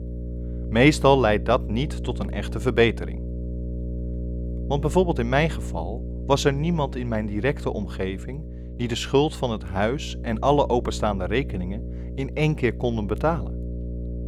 Meestal leidt dat niet tot een echte verbetering. Want bijvoorbeeld in mijn geval was er niemand in mijn directe omgeving die de schuld van het huis en alle openstaande rekeningen in één keer konden betalen.